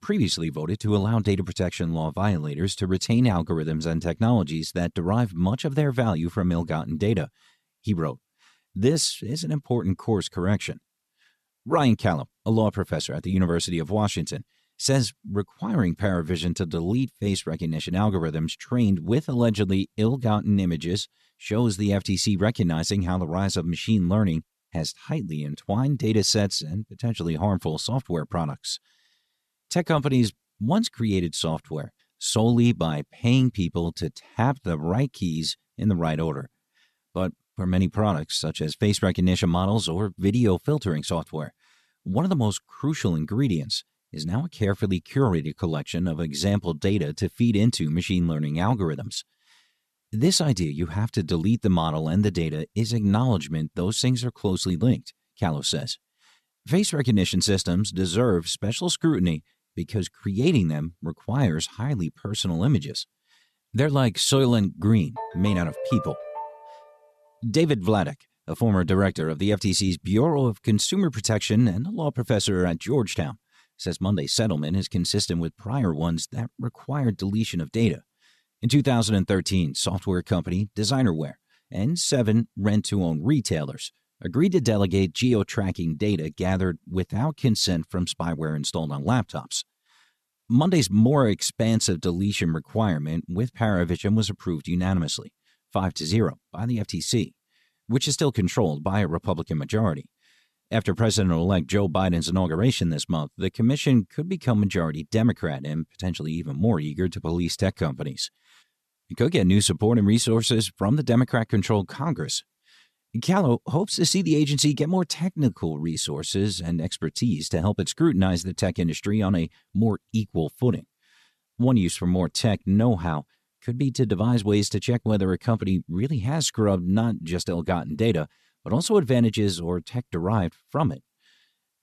voted to allow data protection law violators to retain algorithms and technologies that derive much of their value from ill-gotten data, he wrote. this is an important course correction. ryan callum, a law professor at the university of washington, says requiring paravision to delete face recognition algorithms trained with allegedly ill-gotten images shows the ftc recognizing how the rise of machine learning has tightly entwined datasets and potentially harmful software products tech companies once created software solely by paying people to tap the right keys in the right order. but for many products, such as face recognition models or video filtering software, one of the most crucial ingredients is now a carefully curated collection of example data to feed into machine learning algorithms. this idea you have to delete the model and the data is acknowledgment those things are closely linked, calo says. face recognition systems deserve special scrutiny. Because creating them requires highly personal images. They're like Soylent Green, made out of people. David Vladek, a former director of the FTC's Bureau of Consumer Protection and a law professor at Georgetown, says Monday's settlement is consistent with prior ones that required deletion of data. In 2013, software company Designerware and seven rent to own retailers. Agreed to delegate geo tracking data gathered without consent from spyware installed on laptops. Monday's more expansive deletion requirement with ParaVision was approved unanimously, five to zero by the FTC, which is still controlled by a Republican majority. After President elect Joe Biden's inauguration this month, the commission could become majority Democrat and potentially even more eager to police tech companies. It could get new support and resources from the Democrat controlled Congress. Gallo hopes to see the agency get more technical resources and expertise to help it scrutinize the tech industry on a more equal footing. One use for more tech know-how could be to devise ways to check whether a company really has scrubbed not just ill data, but also advantages or tech derived from it.